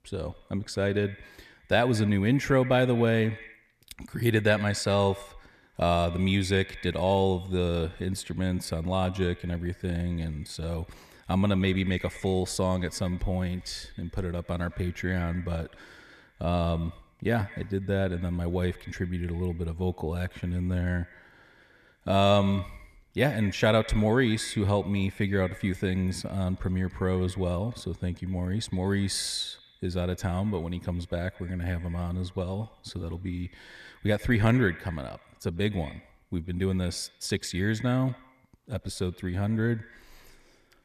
so I'm excited that was a new intro by the way. created that myself uh the music did all of the instruments on logic and everything and so I'm gonna maybe make a full song at some point and put it up on our patreon but um yeah, I did that, and then my wife contributed a little bit of vocal action in there um yeah, and shout out to Maurice, who helped me figure out a few things on Premiere Pro as well. So, thank you, Maurice. Maurice is out of town, but when he comes back, we're going to have him on as well. So, that'll be. We got 300 coming up. It's a big one. We've been doing this six years now, episode